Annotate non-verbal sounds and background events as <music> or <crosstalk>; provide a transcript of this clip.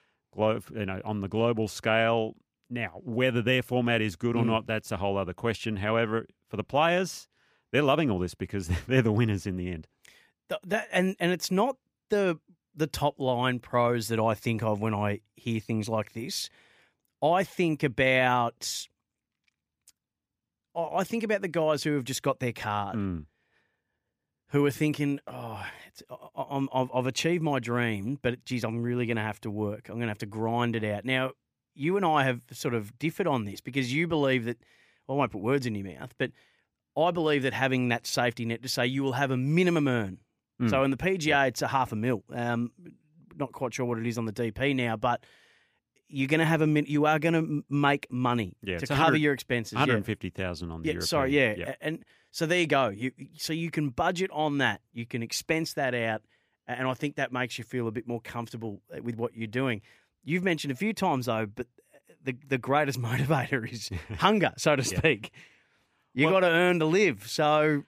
glo- you know, on the global scale. Now, whether their format is good or not, that's a whole other question. However, for the players, they're loving all this because they're the winners in the end. Th- that, and, and it's not the, the top line pros that I think of when I hear things like this. I think about... I think about the guys who have just got their card, mm. who are thinking, oh, it's, I'm, I've achieved my dream, but geez, I'm really going to have to work. I'm going to have to grind it out. Now... You and I have sort of differed on this because you believe that well, I won't put words in your mouth, but I believe that having that safety net to say you will have a minimum earn. Mm. So in the PGA yeah. it's a half a mil. Um not quite sure what it is on the DP now, but you're gonna have a min- you are going make money yeah, to cover your expenses. Hundred fifty thousand on the yeah, euro. Sorry, yeah. yeah. And so there you go. You, so you can budget on that, you can expense that out, and I think that makes you feel a bit more comfortable with what you're doing you've mentioned a few times though but the, the greatest motivator is <laughs> hunger so to speak yeah. you've well, got to earn to live so